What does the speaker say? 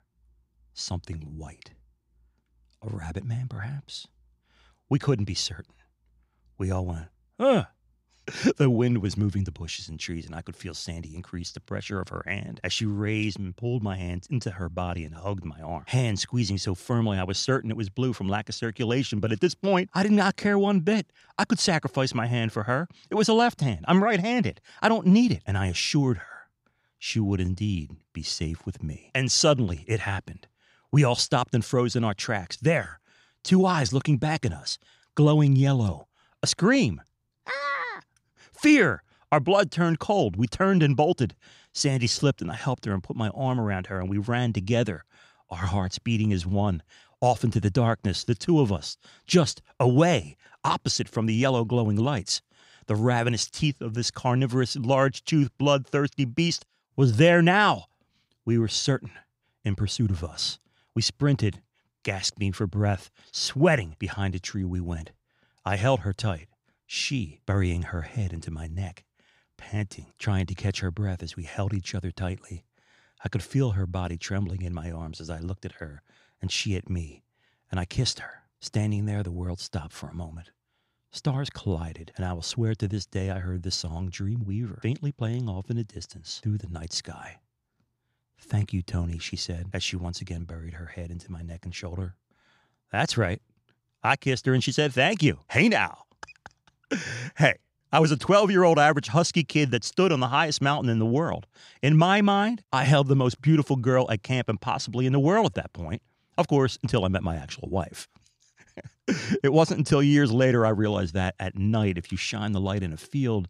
Something white. A rabbit man, perhaps? We couldn't be certain. We all went, "Huh." The wind was moving the bushes and trees and I could feel Sandy increase the pressure of her hand as she raised and pulled my hands into her body and hugged my arm hand squeezing so firmly I was certain it was blue from lack of circulation but at this point I didn't care one bit I could sacrifice my hand for her it was a left hand I'm right-handed I don't need it and I assured her she would indeed be safe with me and suddenly it happened we all stopped and froze in our tracks there two eyes looking back at us glowing yellow a scream Fear! Our blood turned cold. We turned and bolted. Sandy slipped, and I helped her and put my arm around her, and we ran together, our hearts beating as one. Off into the darkness, the two of us, just away, opposite from the yellow glowing lights. The ravenous teeth of this carnivorous, large toothed, bloodthirsty beast was there now. We were certain in pursuit of us. We sprinted, gasping for breath, sweating behind a tree we went. I held her tight. She burying her head into my neck, panting, trying to catch her breath as we held each other tightly. I could feel her body trembling in my arms as I looked at her, and she at me, and I kissed her. Standing there, the world stopped for a moment. Stars collided, and I will swear to this day I heard the song Dream Weaver faintly playing off in the distance through the night sky. Thank you, Tony, she said, as she once again buried her head into my neck and shoulder. That's right. I kissed her, and she said, Thank you. Hey now. Hey, I was a 12 year old average husky kid that stood on the highest mountain in the world. In my mind, I held the most beautiful girl at camp and possibly in the world at that point. Of course, until I met my actual wife. it wasn't until years later I realized that at night, if you shine the light in a field,